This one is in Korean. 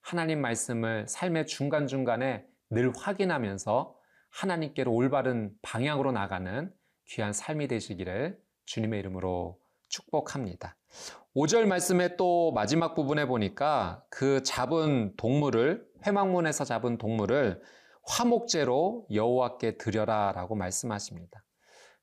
하나님 말씀을 삶의 중간중간에 늘 확인하면서 하나님께로 올바른 방향으로 나가는 귀한 삶이 되시기를 주님의 이름으로 축복합니다. 5절 말씀의 또 마지막 부분에 보니까 그 잡은 동물을 회막문에서 잡은 동물을 화목제로 여호와께 드려라 라고 말씀하십니다.